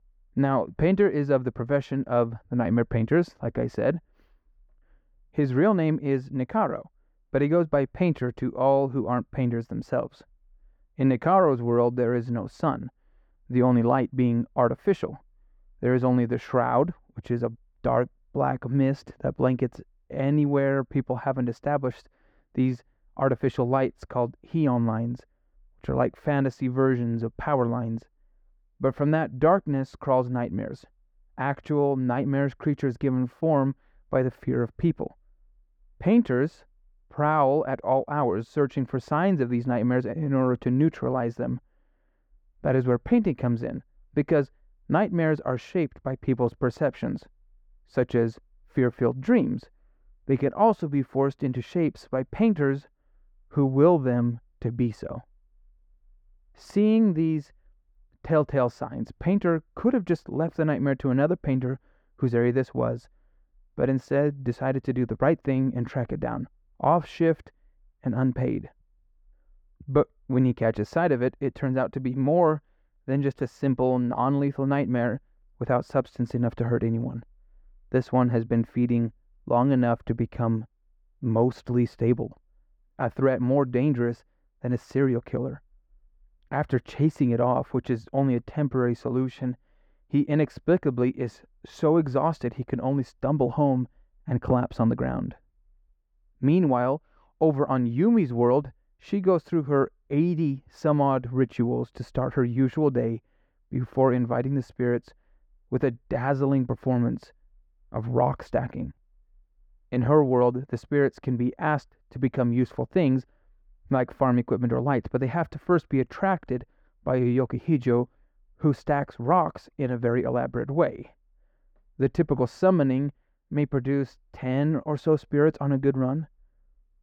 Now, Painter is of the profession of the nightmare painters, like I said. His real name is Nikaro, but he goes by painter to all who aren't painters themselves. In Nikaro's world, there is no sun, the only light being artificial. There is only the shroud, which is a dark black mist that blankets anywhere people haven't established these artificial lights called heon lines. Which are like fantasy versions of power lines but from that darkness crawls nightmares actual nightmarish creatures given form by the fear of people painters prowl at all hours searching for signs of these nightmares in order to neutralize them. that is where painting comes in because nightmares are shaped by people's perceptions such as fear filled dreams they can also be forced into shapes by painters who will them to be so. Seeing these telltale signs, Painter could have just left the nightmare to another painter whose area this was, but instead decided to do the right thing and track it down, off shift and unpaid. But when he catches sight of it, it turns out to be more than just a simple, non lethal nightmare without substance enough to hurt anyone. This one has been feeding long enough to become mostly stable, a threat more dangerous than a serial killer. After chasing it off, which is only a temporary solution, he inexplicably is so exhausted he can only stumble home and collapse on the ground. Meanwhile, over on Yumi's world, she goes through her 80 some odd rituals to start her usual day before inviting the spirits with a dazzling performance of rock stacking. In her world, the spirits can be asked to become useful things. Like farm equipment or lights, but they have to first be attracted by a Yokohijo who stacks rocks in a very elaborate way. The typical summoning may produce 10 or so spirits on a good run,